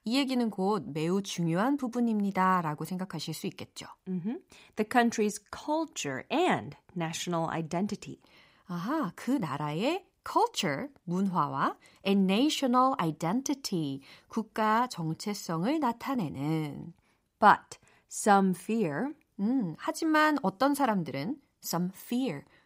이 얘기는 곧 매우 중요한 부분입니다. 라고 생각하실 수 있겠죠. Mm-hmm. The country's culture and national identity. 아, 그 나라의 culture, 문화와 and national identity, 국가 정체성을 나타내는 But some fear, 음, 하지만 어떤 사람들은 some fear,